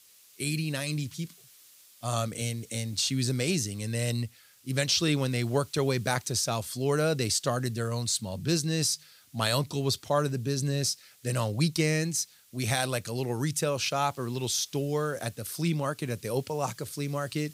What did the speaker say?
80, 90 people. Um, and and she was amazing. And then eventually when they worked their way back to South Florida, they started their own small business. My uncle was part of the business. Then on weekends, we had like a little retail shop or a little store at the flea market, at the Opalaka flea market.